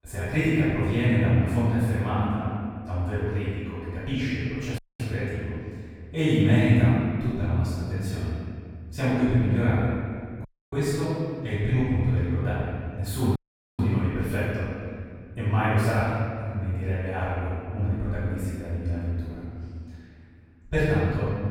Se la critica proviene da una fonte affermata, da un vero critico che capisce il processo creativo, egli merita tutta la nostra attenzione. Siamo qui per migliorare. Questo è il primo punto da ricordare. Nessuno di noi è perfetto. E mai lo sarà, come direbbe Argo, uno dei protagonisti della Divina Aventura. Pertanto,